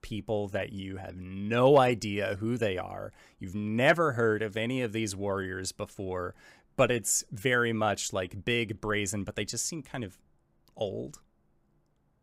people that you have no idea who they are. You've never heard of any of these warriors before, but it's very much like big, brazen, but they just seem kind of old.